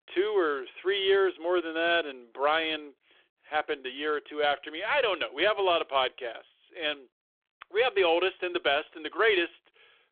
two or three years more than that, and Brian happened a year or two after me. I don't know. We have a lot of podcasts, and we have the oldest and the best and the greatest.